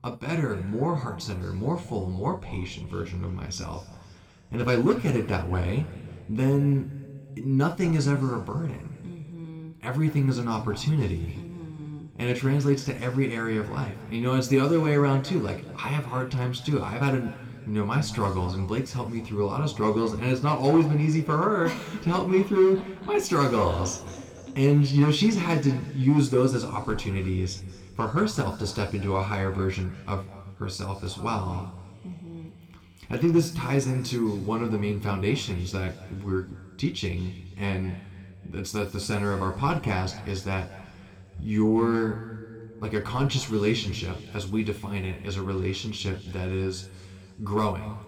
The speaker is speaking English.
a better, more heart centered, more full, more patient version of myself? And if I look at it that way, then nothing is ever a burden, mm-hmm. everything is an opportunity. Mm-hmm and it translates to every area of life and you know it's the other way around too like i have hard times too i've had a you know my struggles and blake's helped me through a lot of struggles and it's not always been easy for her to help me through my struggles and you know she's had to use those as opportunities for herself to step into a higher version of herself as totally. well mm-hmm. i think this ties into one of the main foundations that we're teaching and that's at the center of our podcast is that your like a conscious relationship as we define it is a relationship that is growing